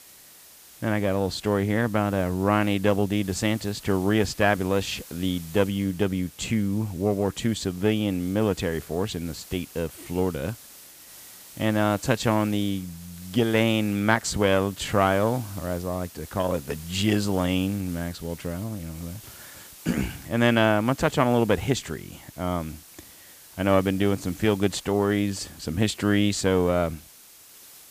Then I got a little story here about uh, Ronnie Double D DeSantis to reestablish the WW2, World War II civilian military force in the state of Florida. And uh, touch on the Ghislaine Maxwell trial, or as I like to call it, the Gislaine Maxwell trial. You know what I'm saying? and then uh, i'm going to touch on a little bit of history. Um, i know i've been doing some feel-good stories, some history, so uh,